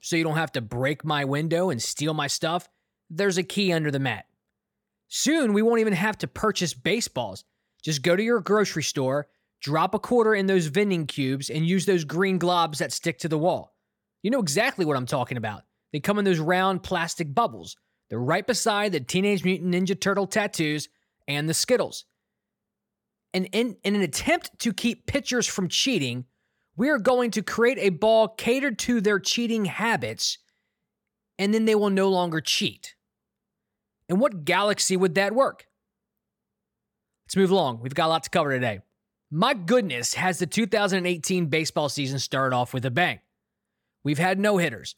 so you don't have to break my window and steal my stuff, there's a key under the mat. Soon we won't even have to purchase baseballs. Just go to your grocery store. Drop a quarter in those vending cubes and use those green globs that stick to the wall. You know exactly what I'm talking about. They come in those round plastic bubbles. They're right beside the Teenage Mutant Ninja Turtle tattoos and the Skittles. And in, in an attempt to keep pitchers from cheating, we are going to create a ball catered to their cheating habits, and then they will no longer cheat. And what galaxy would that work? Let's move along. We've got a lot to cover today my goodness has the 2018 baseball season started off with a bang we've had no hitters